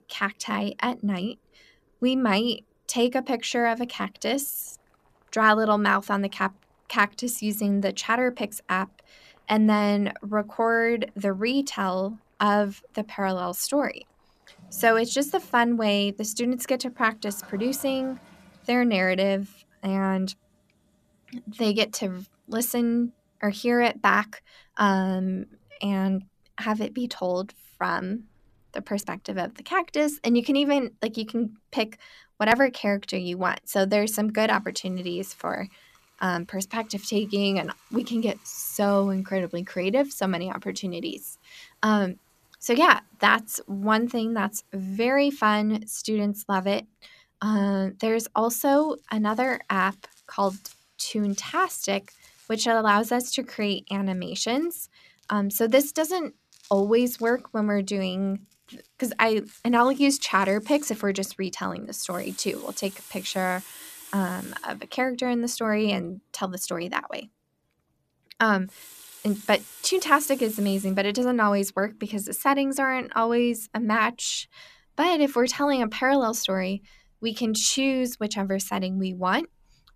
cacti at night we might take a picture of a cactus draw a little mouth on the cap Cactus using the Chatterpix app, and then record the retell of the parallel story. So it's just a fun way the students get to practice producing their narrative, and they get to listen or hear it back um, and have it be told from the perspective of the cactus. And you can even like you can pick whatever character you want. So there's some good opportunities for. Um, perspective taking and we can get so incredibly creative so many opportunities um, so yeah that's one thing that's very fun students love it uh, there's also another app called toontastic which allows us to create animations um, so this doesn't always work when we're doing because i and i'll use chatter picks if we're just retelling the story too we'll take a picture um, of a character in the story and tell the story that way. Um, and, but Toontastic is amazing, but it doesn't always work because the settings aren't always a match. But if we're telling a parallel story, we can choose whichever setting we want.